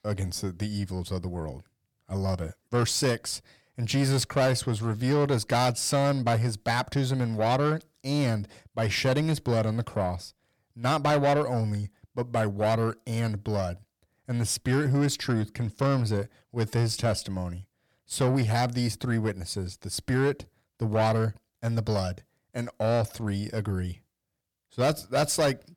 against the, the evils of the world. I love it. Verse six And Jesus Christ was revealed as God's Son by his baptism in water and by shedding his blood on the cross, not by water only, but by water and blood. And the Spirit, who is truth, confirms it with his testimony. So we have these three witnesses, the spirit, the water, and the blood. And all three agree. So that's that's like